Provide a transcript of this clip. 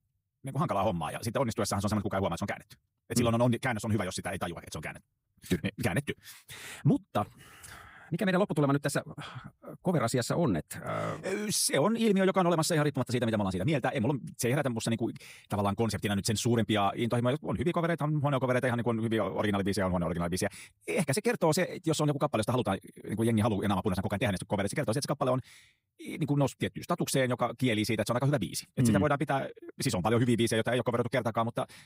niin kuin hankalaa hommaa, ja sitten onnistuessahan se on semmoinen, että kukaan ei huomaa, että se on käännetty. Että mm. Silloin on onni, käännös on hyvä, jos sitä ei tajua, että se on käännetty. Niin, käännetty. Mutta mikä meidän lopputulema nyt tässä cover-asiassa on, että... Äh. Se on ilmiö, joka on olemassa ihan riippumatta siitä, mitä me ollaan siitä mieltä. Ei, mulla on, se ei herätä musta niinku, tavallaan konseptina nyt sen suurempia intohimoja. On hyviä covereita, on huonoja niinku on hyviä originaalibiisiä, on huonoja originaalibiisiä. Ehkä se kertoo se, että jos on joku kappale, josta halutaan, niin kuin jengi haluaa ja naama punaisena koko ajan tehdä niistä se kertoo se, että se kappale on niin kuin nousi tiettyyn statukseen, joka kieli siitä, että se on aika hyvä biisi. Että mm. sitä voidaan pitää, siis on paljon hyviä biisejä, joita ei ole koveroitu kertaakaan, mutta